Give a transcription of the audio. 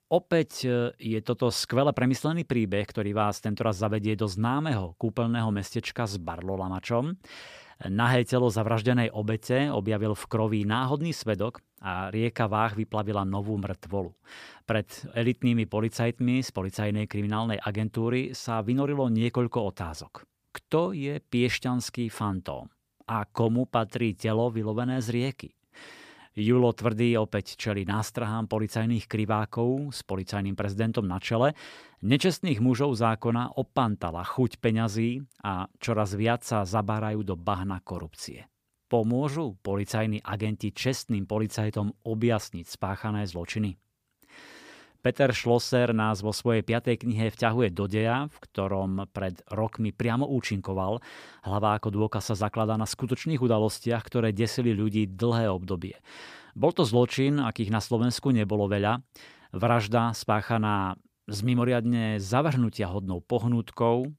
Opäť je toto skvele premyslený príbeh, ktorý vás tentoraz zavedie do známeho kúpeľného mestečka s Barlolamačom. Nahé telo zavraždenej obete objavil v kroví náhodný svedok a rieka Vách vyplavila novú mrtvolu. Pred elitnými policajtmi z policajnej kriminálnej agentúry sa vynorilo niekoľko otázok. Kto je piešťanský fantóm a komu patrí telo vylovené z rieky? Julo tvrdý opäť čeli nástrahám policajných krivákov s policajným prezidentom na čele. Nečestných mužov zákona opantala chuť peňazí a čoraz viac sa zabárajú do bahna korupcie. Pomôžu policajní agenti čestným policajtom objasniť spáchané zločiny. Peter Schlosser nás vo svojej piatej knihe vťahuje do deja, v ktorom pred rokmi priamo účinkoval. Hlava ako dôka sa zakladá na skutočných udalostiach, ktoré desili ľudí dlhé obdobie. Bol to zločin, akých na Slovensku nebolo veľa. Vražda spáchaná z mimoriadne zavrhnutia hodnou pohnutkou,